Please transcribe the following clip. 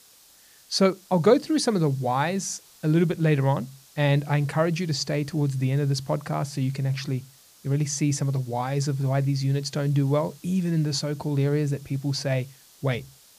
So I'll go through some of the whys a little bit later on. And I encourage you to stay towards the end of this podcast so you can actually really see some of the whys of why these units don't do well, even in the so called areas that people say, wait,